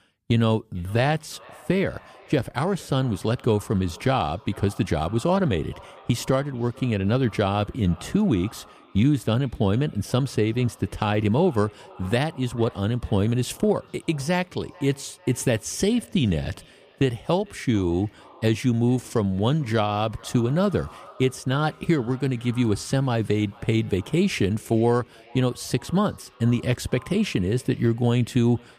You know, that's fair. Jeff, our son was let go from his job because the job was automated. He started working at another job in 2 weeks, used unemployment and some savings to tide him over. That is what unemployment is for. I- exactly. It's it's that safety net it helps you as you move from one job to another it's not here we're going to give you a semi-paid vacation for you know six months and the expectation is that you're going to